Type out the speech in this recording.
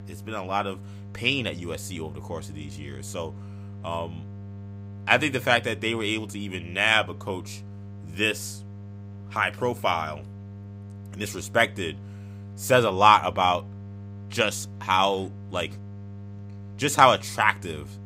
it's been a lot of pain at USC over the course of these years. So, um, I think the fact that they were able to even nab a coach this high-profile, and this respected, says a lot about just how like just how attractive